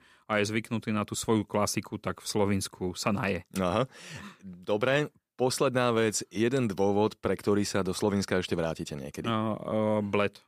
a je zvyknutý na tú svoju klasiku, tak v Slovensku sa naje. Aha. Dobre, Posledná vec, jeden dôvod, pre ktorý sa do Slovenska ešte vrátite niekedy. Uh, uh, bled